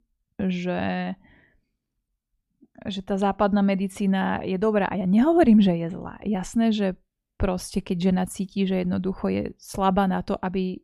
že že tá západná medicína je dobrá. A ja nehovorím, že je zlá. Jasné, že proste keď žena cíti, že jednoducho je slabá na to, aby